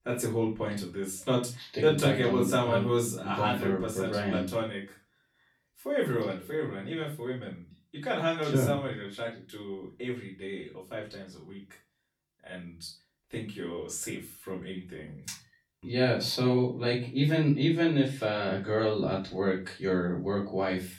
That's the whole point of this. Not, not talking about someone uh, who's 100% for, for platonic for everyone, for everyone, even for women. You can't hang out sure. with someone you're attracted to every day or five times a week and think you're safe from anything. Yeah, so like even, even if a girl at work, your work wife,